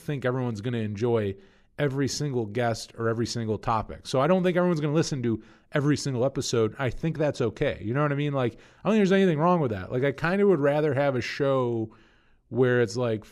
think everyone's gonna enjoy every single guest or every single topic. So I don't think everyone's gonna listen to every single episode. I think that's okay. You know what I mean? Like, I don't think there's anything wrong with that. Like I kind of would rather have a show where it's like,